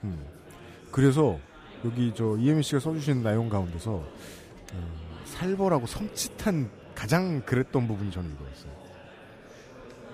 그래서 여기 저이엠씨가써주신는 나용 가운데서 어, 살벌하고 섬찟한 가장 그랬던 부분이 저는 이거였어요.